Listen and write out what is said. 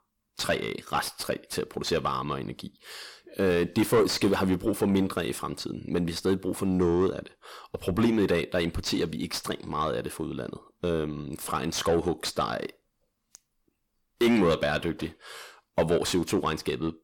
træ af, rest træ, til at producere varme og energi. det for, skal vi, har vi brug for mindre af i fremtiden, men vi har stadig brug for noget af det. Og problemet i dag, der importerer vi ekstremt meget af det fra udlandet. Øhm, fra en skovhugst, der er ingen måde er bæredygtig, og hvor CO2-regnskabet